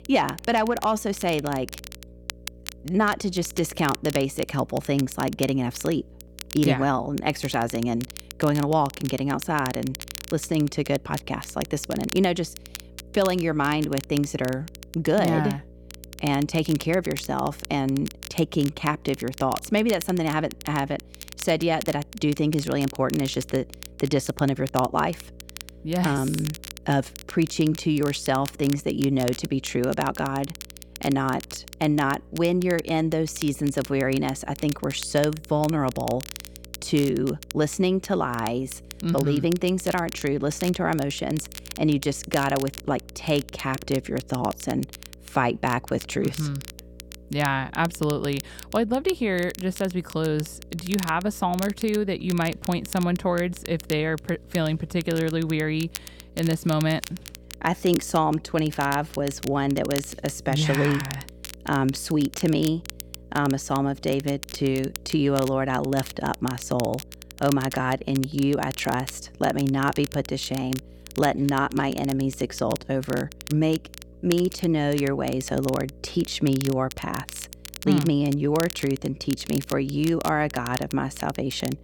yeah. But I would also say like not to just discount the basic helpful things like getting enough sleep, eating yeah. well, and exercising, and going on a walk, and getting outside, and listening to good podcasts like this one, and you know, just filling your mind with things that are good. Yeah and taking care of yourself and taking captive your thoughts. Maybe that's something I haven't, I haven't said yet that I do think is really important is just the the discipline of your thought life. Yes. Um, of preaching to yourself things that you know to be true about God and not and not when you're in those seasons of weariness, I think we're so vulnerable to listening to lies, mm-hmm. believing things that aren't true, listening to our emotions and you just gotta with like take captive your thoughts and fight back with truth. Mm-hmm. Yeah, absolutely. Well, I'd love to hear just as we close, do you have a psalm or two that you might point someone towards if they are p- feeling particularly weary in this moment? I think Psalm 25 was one that was especially yeah. um, sweet to me. Um a psalm of David to to you O Lord I lift up my soul. Oh my God, in you I trust. Let me not be put to shame. Let not my enemies exult over make Me to know your ways, O Lord. Teach me your paths. Lead Hmm. me in your truth and teach me, for you are a God of my salvation.